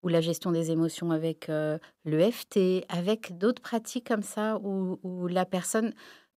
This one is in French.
ou la gestion des émotions avec euh, le FT, avec d'autres pratiques comme ça où, où la personne